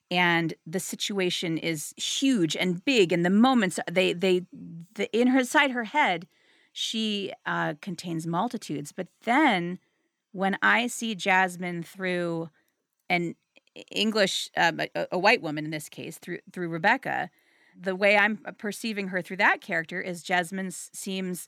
and the situation is huge and big, and the moments they they the, in her inside her head, she uh, contains multitudes. But then, when I see Jasmine through an English, um, a, a white woman in this case, through through Rebecca, the way I'm perceiving her through that character is Jasmine seems